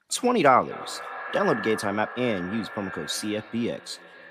twenty dollars. Download the Game Time app and use promo code CFBX.